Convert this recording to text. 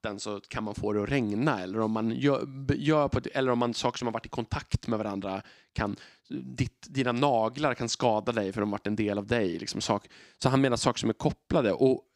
så kan man få det att regna. Eller om man gör, gör på ett, eller om man, saker som har varit i kontakt med varandra. kan... Ditt, dina naglar kan skada dig för de har varit en del av dig. Liksom sak, så han menar saker som är kopplade. Och